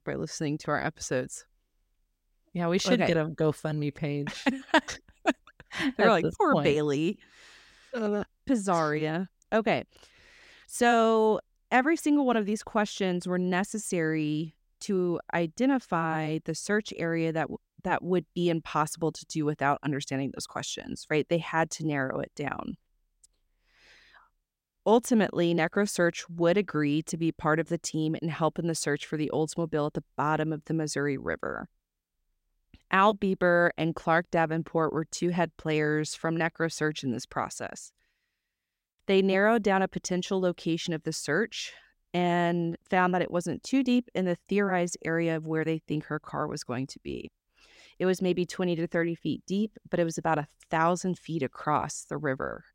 by listening to our episodes. Yeah, we should okay. get a GoFundMe page. They're like, poor point. Bailey. Uh, Pizaria. Okay. So, every single one of these questions were necessary to identify the search area that, that would be impossible to do without understanding those questions, right? They had to narrow it down. Ultimately, NecroSearch would agree to be part of the team and help in the search for the Oldsmobile at the bottom of the Missouri River. Al Bieber and Clark Davenport were two head players from NecroSearch in this process. They narrowed down a potential location of the search and found that it wasn't too deep in the theorized area of where they think her car was going to be. It was maybe 20 to 30 feet deep, but it was about a thousand feet across the river